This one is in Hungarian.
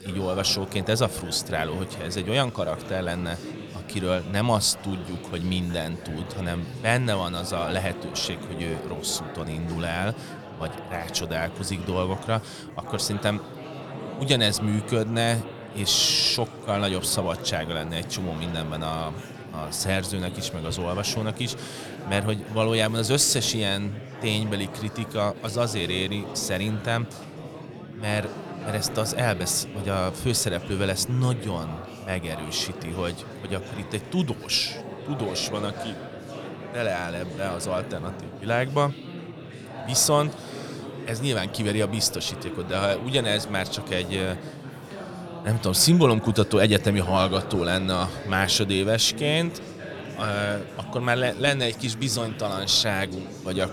így olvasóként ez a frusztráló, hogyha ez egy olyan karakter lenne, akiről nem azt tudjuk, hogy mindent tud, hanem benne van az a lehetőség, hogy ő rossz úton indul el, vagy rácsodálkozik dolgokra, akkor szerintem ugyanez működne, és sokkal nagyobb szabadsága lenne egy csomó mindenben a, a, szerzőnek is, meg az olvasónak is, mert hogy valójában az összes ilyen ténybeli kritika az azért éri, szerintem, mert, mert ezt az elbesz, vagy a főszereplővel ezt nagyon megerősíti, hogy, hogy akkor itt egy tudós, tudós van, aki beleáll ebbe az alternatív világba, viszont ez nyilván kiveri a biztosítékot, de ha ugyanez már csak egy, nem tudom, szimbólumkutató, egyetemi hallgató lenne a másodévesként, akkor már lenne egy kis bizonytalanságunk, vagy